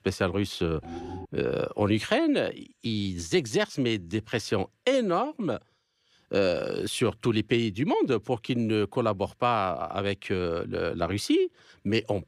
russe euh, en Ukraine, ils exercent mais des pressions énormes euh, sur tous les pays du monde pour qu'ils ne collaborent pas avec euh, le, la Russie, mais en